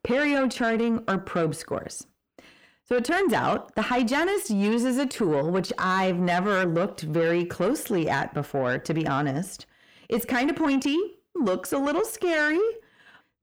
Perio charting or probe scores. So, it turns out the hygienist uses a tool which I've never looked very closely at before, to be honest. It's kind of pointy, looks a little scary.